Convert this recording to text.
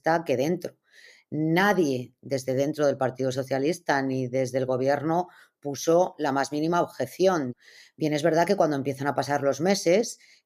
que dentro. Nadie desde dentro del Partido Socialista ni desde el Gobierno. Puso la más mínima objeción. Bien, es verdad que cuando empiezan a pasar los meses,